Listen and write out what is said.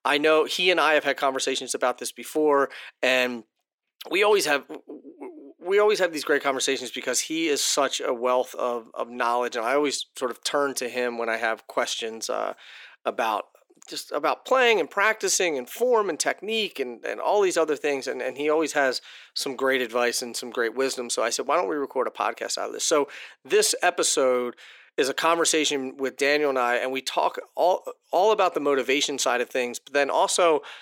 I know he and I have had conversations about this before and we always have we always have these great conversations because he is such a wealth of of knowledge and I always sort of turn to him when I have questions uh about just about playing and practicing and form and technique and, and all these other things and, and he always has some great advice and some great wisdom. So I said, why don't we record a podcast out of this? So this episode is a conversation with Daniel and I and we talk all all about the motivation side of things, but then also